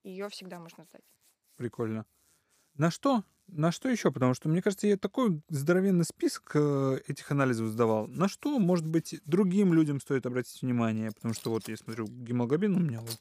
ее всегда можно сдать. Прикольно. На что? На что еще? Потому что, мне кажется, я такой здоровенный список этих анализов сдавал. На что, может быть, другим людям стоит обратить внимание? Потому что вот я смотрю, гемоглобин у меня